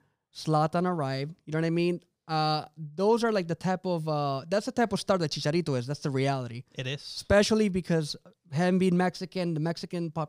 Slatan arrived, you know what I mean? Uh, those are like the type of, uh, that's the type of star that Chicharito is. That's the reality. It is. Especially because him being Mexican, the Mexican